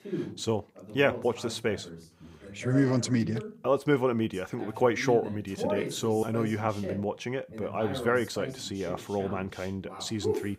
So, yeah, watch this space. Should we move on to media? Let's move on to media. I think we'll be quite short on media today. So I know you haven't been watching it, but I was very excited to see a For All Mankind season three